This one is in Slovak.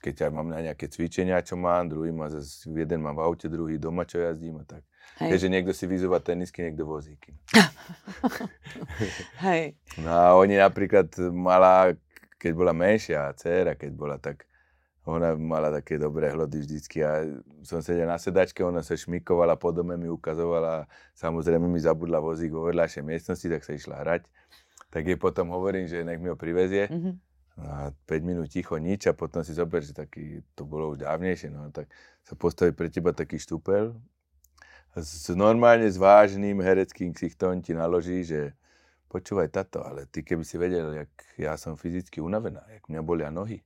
keď ja mám na nejaké cvičenia, čo mám, druhý mám, jeden mám v aute, druhý doma, čo jazdím a tak. niekto si vyzova tenisky, niekto vozíky. Hej. No a oni napríklad malá keď bola menšia a dcera, keď bola tak, ona mala také dobré hlody vždycky a ja som sedel na sedačke, ona sa šmikovala, po dome mi ukazovala, samozrejme mi zabudla vozík vo vedľašej miestnosti, tak sa išla hrať. Tak jej potom hovorím, že nech mi ho privezie mm-hmm. a 5 minút ticho nič a potom si zober, že taký, to bolo už dávnejšie, no tak sa postaví pre teba taký štúpel s normálne s vážnym hereckým ksichtom ti naloží, že počúvaj tato, ale ty keby si vedel, jak ja som fyzicky unavená, jak mňa bolia nohy,